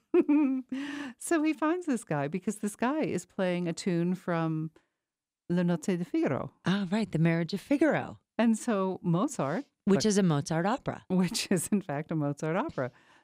so he finds this guy because this guy is playing a tune from Le Nozze di figaro ah oh, right the marriage of figaro and so mozart which but, is a mozart opera which is in fact a mozart opera